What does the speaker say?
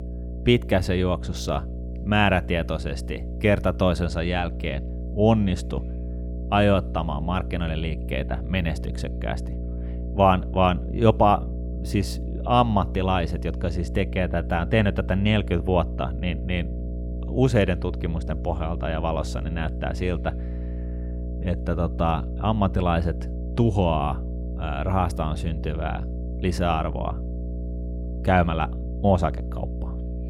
pitkässä juoksussa määrätietoisesti kerta toisensa jälkeen onnistu ajoittamaan markkinoille liikkeitä menestyksekkäästi, vaan, vaan jopa siis ammattilaiset, jotka siis tekee tätä, on tätä 40 vuotta, niin, niin useiden tutkimusten pohjalta ja valossa, niin näyttää siltä, että tota, ammattilaiset tuhoaa rahastaan syntyvää lisäarvoa käymällä osakekauppaa.